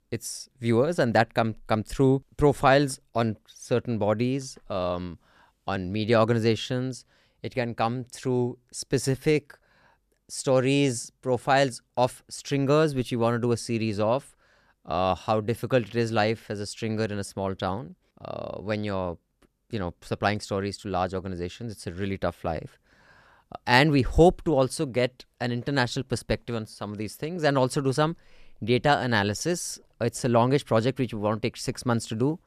its viewers and that can come, come through profiles on certain bodies, um, on media organizations. It can come through specific stories, profiles of stringers, which you want to do a series of. Uh, how difficult it is life as a stringer in a small town uh, when you're, you know, supplying stories to large organizations. It's a really tough life. And we hope to also get an international perspective on some of these things and also do some data analysis. It's a longish project which won't take six months to do.